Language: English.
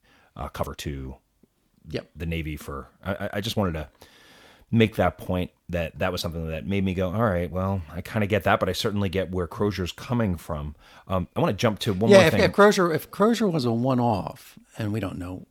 uh, cover to yep the Navy for I I just wanted to make that point that that was something that made me go all right well i kind of get that but i certainly get where crozier's coming from um, i want to jump to one yeah, more if, thing. if crozier if crozier was a one-off and we don't know